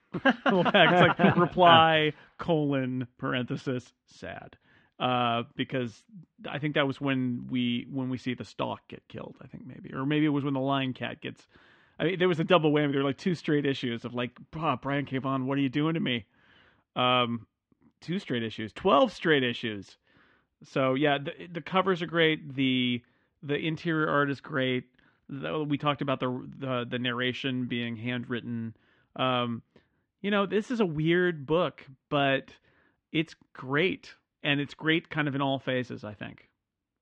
a fact, it's like reply, colon, parenthesis, sad. Uh, because I think that was when we when we see the stalk get killed. I think maybe, or maybe it was when the lion cat gets. I mean, there was a double whammy. There were like two straight issues of like, oh, Brian Brian Cavon, what are you doing to me?" Um, two straight issues, twelve straight issues. So yeah, the, the covers are great. the The interior art is great. We talked about the, the the narration being handwritten. Um You know, this is a weird book, but it's great. And it's great, kind of in all phases. I think